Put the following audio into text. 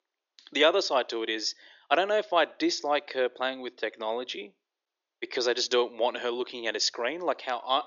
the other side to it is, I don't know if I dislike her playing with technology because I just don't want her looking at a screen like how our,